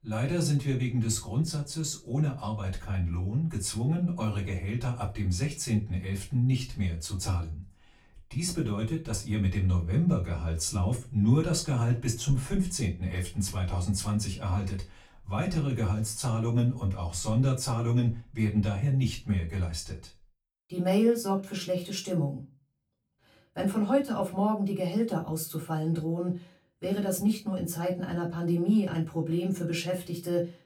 Leider sind wir wegen des Grundsatzes ohne Arbeit kein Lohn gezwungen, eure Gehälter ab dem 16.11. nicht mehr zu zahlen. Dies bedeutet, dass ihr mit dem November-Gehaltslauf nur das Gehalt bis zum 15.11.2020 erhaltet. Weitere Gehaltszahlungen und auch Sonderzahlungen werden daher nicht mehr geleistet. Die Mail sorgt für schlechte Stimmung. Wenn von heute auf morgen die Gehälter auszufallen drohen, Wäre das nicht nur in Zeiten einer Pandemie ein Problem für Beschäftigte,